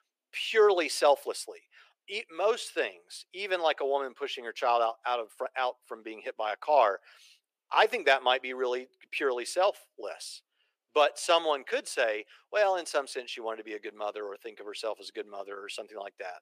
purely selflessly. Most things, even like a woman pushing her child out out, of, out from being hit by a car. I think that might be really purely selfless, but someone could say, well, in some sense, she wanted to be a good mother or think of herself as a good mother or something like that.